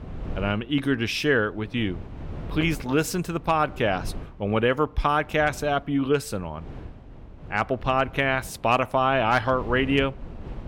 and I'm eager to share it with you. Please listen to the podcast on whatever podcast app you listen on. Apple Podcasts, Spotify, iHeartRadio,